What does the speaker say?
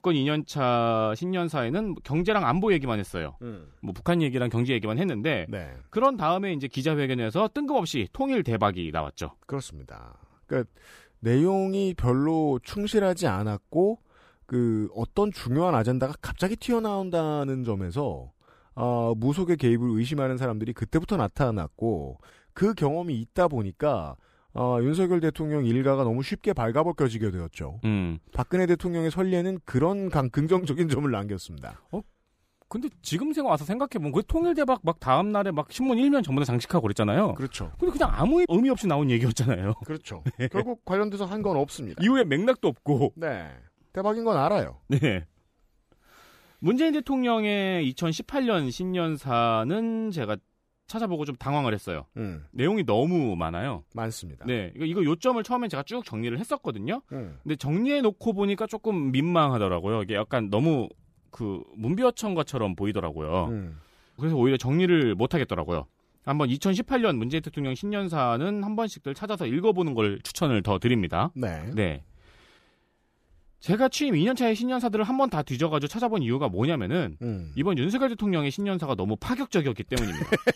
2년 차 10년 사이에는 경제랑 안보 얘기만 했어요. 음. 뭐 북한 얘기랑 경제 얘기만 했는데 네. 그런 다음에 이제 기자회견에서 뜬금없이 통일 대박이 나왔죠. 그렇습니다. 그러니까 내용이 별로 충실하지 않았고 그 어떤 중요한 아젠다가 갑자기 튀어나온다는 점에서 아, 어, 무속의 개입을 의심하는 사람들이 그때부터 나타났고 그 경험이 있다 보니까 어, 윤석열 대통령 일가가 너무 쉽게 발가벗겨지게 되었죠. 음 박근혜 대통령의 설례는 그런 강, 긍정적인 점을 남겼습니다. 어? 근데 지금 생각 와서 생각해보면, 그 통일 대박 막 다음날에 막 신문 1면 전문에 장식하고 그랬잖아요. 그렇죠. 근데 그냥 아무 의미 없이 나온 얘기였잖아요. 그렇죠. 결국 관련돼서 한건 없습니다. 이후에 맥락도 없고. 네. 대박인 건 알아요. 네. 문재인 대통령의 2018년 신년사는 제가 찾아보고 좀 당황을 했어요. 음. 내용이 너무 많아요. 습니다 네, 이거 요점을 처음에 제가 쭉 정리를 했었거든요. 음. 근데 정리해 놓고 보니까 조금 민망하더라고요. 이게 약간 너무 그문비어천가처럼 보이더라고요. 음. 그래서 오히려 정리를 못 하겠더라고요. 한번 2018년 문재인 대통령 신년사는 한 번씩들 찾아서 읽어보는 걸 추천을 더 드립니다. 네. 네. 제가 취임 2년차에 신년사들을 한번다 뒤져가지고 찾아본 이유가 뭐냐면은 음. 이번 윤석열 대통령의 신년사가 너무 파격적이었기 때문입니다.